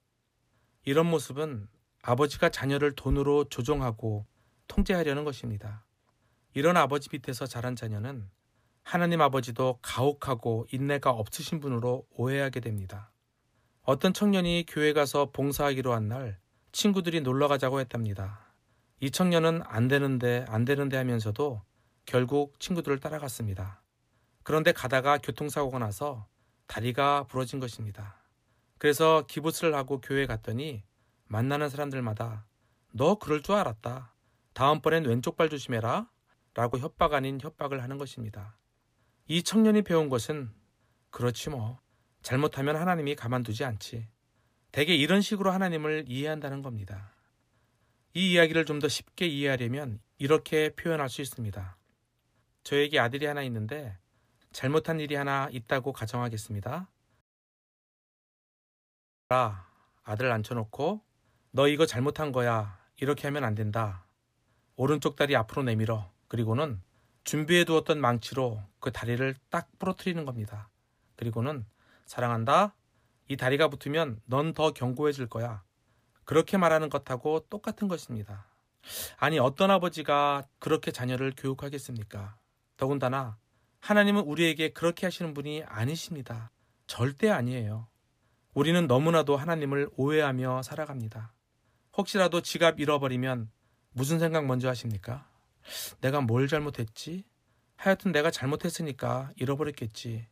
이런 모습은 아버지가 자녀를 돈으로 조종하고 통제하려는 것입니다. 이런 아버지 밑에서 자란 자녀는 하나님 아버지도 가혹하고 인내가 없으신 분으로 오해하게 됩니다. 어떤 청년이 교회 가서 봉사하기로 한날 친구들이 놀러 가자고 했답니다. 이 청년은 안 되는데, 안 되는데 하면서도 결국 친구들을 따라갔습니다. 그런데 가다가 교통사고가 나서 다리가 부러진 것입니다. 그래서 기부스를 하고 교회 갔더니 만나는 사람들마다 너 그럴 줄 알았다. 다음번엔 왼쪽 발 조심해라. 라고 협박 아닌 협박을 하는 것입니다. 이 청년이 배운 것은 그렇지 뭐. 잘못하면 하나님이 가만두지 않지. 대개 이런 식으로 하나님을 이해한다는 겁니다. 이 이야기를 좀더 쉽게 이해하려면 이렇게 표현할 수 있습니다. 저에게 아들이 하나 있는데 잘못한 일이 하나 있다고 가정하겠습니다. 와봐라. 아들 앉혀놓고 너 이거 잘못한 거야. 이렇게 하면 안 된다. 오른쪽 다리 앞으로 내밀어. 그리고는 준비해 두었던 망치로 그 다리를 딱 부러뜨리는 겁니다. 그리고는 사랑한다. 이 다리가 붙으면 넌더 견고해질 거야. 그렇게 말하는 것하고 똑같은 것입니다. 아니 어떤 아버지가 그렇게 자녀를 교육하겠습니까? 더군다나 하나님은 우리에게 그렇게 하시는 분이 아니십니다. 절대 아니에요. 우리는 너무나도 하나님을 오해하며 살아갑니다. 혹시라도 지갑 잃어버리면 무슨 생각 먼저 하십니까? 내가 뭘 잘못했지? 하여튼 내가 잘못했으니까 잃어버렸겠지.